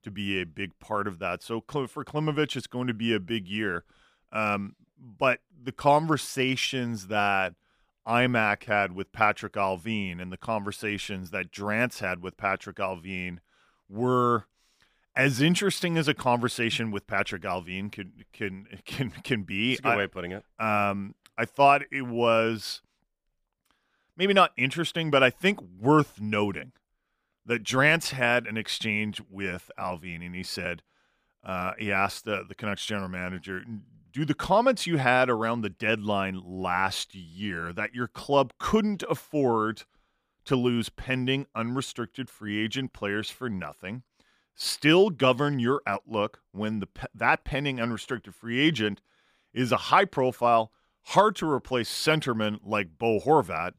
to be a big part of that. So for Klimovich, it's going to be a big year. Um, but the conversations that. IMAC had with Patrick Alvine and the conversations that Drance had with Patrick Alvine were as interesting as a conversation with Patrick Alvine can can can can be. That's a good I, way of putting it. Um I thought it was maybe not interesting, but I think worth noting that Drance had an exchange with Alvine and he said uh he asked the the Canucks General Manager do the comments you had around the deadline last year that your club couldn't afford to lose pending unrestricted free agent players for nothing still govern your outlook when the pe- that pending unrestricted free agent is a high profile, hard to replace centerman like Bo Horvat?